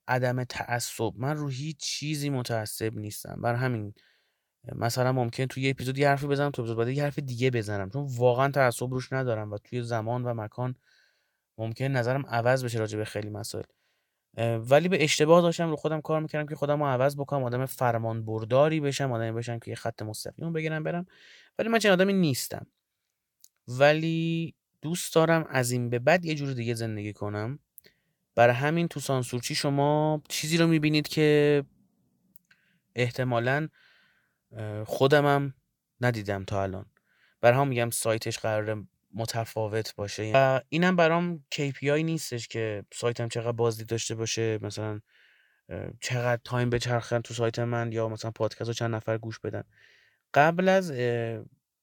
عدم تعصب من روحی چیزی متعصب نیستم بر همین مثلا ممکن توی یه اپیزود یه حرفی بزنم تو اپیزود بعد یه حرف دیگه بزنم چون واقعا تعصب روش ندارم و توی زمان و مکان ممکن نظرم عوض بشه راجع به خیلی مسائل ولی به اشتباه داشتم رو خودم کار میکردم که خودم رو عوض بکنم آدم فرمان برداری بشم آدمی بشم که یه خط مستقیم بگیرم برم ولی من چه آدمی نیستم ولی دوست دارم از این به بعد یه جور دیگه زندگی کنم برای همین تو سانسورچی شما چیزی رو میبینید که احتمالاً خودم هم ندیدم تا الان برای هم میگم سایتش قرار متفاوت باشه و اینم برام KPI نیستش که سایتم چقدر بازدید داشته باشه مثلا چقدر تایم بچرخن تو سایت من یا مثلا پادکست رو چند نفر گوش بدن قبل از